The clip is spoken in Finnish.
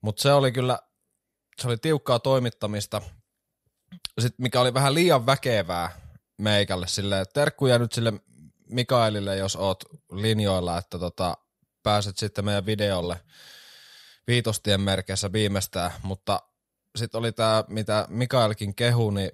Mut se oli kyllä se oli tiukkaa toimittamista, sit mikä oli vähän liian väkevää meikälle. Sille, että terkkuja nyt sille Mikaelille, jos oot linjoilla, että tota, pääset sitten meidän videolle Viitostien merkeissä viimeistään. Mutta sitten oli tää, mitä Mikaelkin kehu,